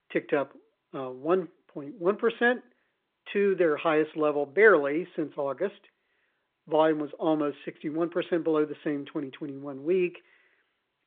ticked up uh, 1.1% to their highest level barely since August. Volume was almost 61% below the same 2021 week.